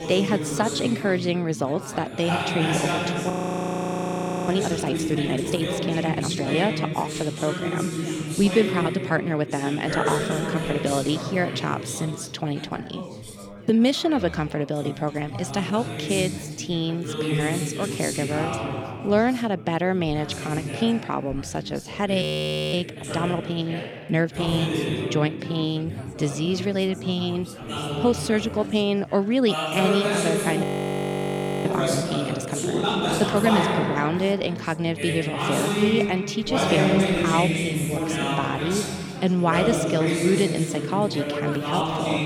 They had such encouraging results that they have trained over 20 other sites through the United States, Canada, and Australia to offer the program. We've been proud to partner with them and to offer comfortability here at CHOP since 2020. The mission of a comfortability program is to help kids, teens, parents, or caregivers learn how to better manage chronic pain problems such as headache, abdominal pain, nerve pain, joint pain, disease related pain, post surgical pain, or really any other kind of ongoing pain and discomfort. The program is grounded in cognitive behavioral therapy and teaches families how pain works in the body and why the skills rooted in psychology can be helpful.